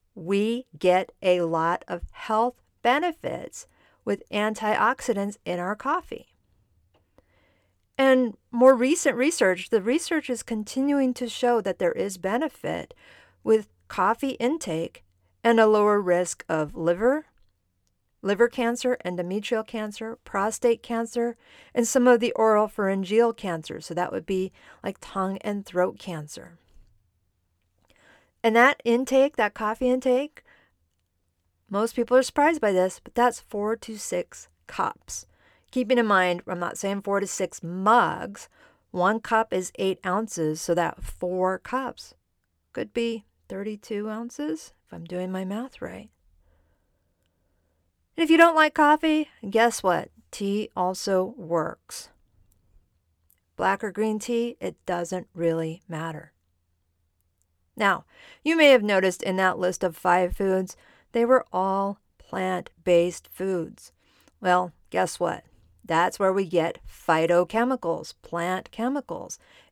We get a lot of health benefits with antioxidants in our coffee. And more recent research, the research is continuing to show that there is benefit with coffee intake and a lower risk of liver, liver cancer, endometrial cancer, prostate cancer, and some of the oral pharyngeal cancers. So that would be like tongue and throat cancer and that intake that coffee intake most people are surprised by this but that's four to six cups keeping in mind i'm not saying four to six mugs one cup is eight ounces so that four cups could be 32 ounces if i'm doing my math right and if you don't like coffee guess what tea also works black or green tea it doesn't really matter now, you may have noticed in that list of five foods, they were all plant based foods. Well, guess what? That's where we get phytochemicals, plant chemicals,